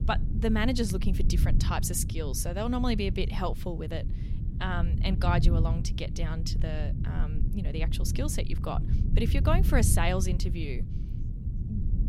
but the manager's looking for different types of skills, so they'll normally be a bit helpful with it um, and guide you along to get down to the, um, you know, the actual skill set you've got. But if you're going for a sales interview,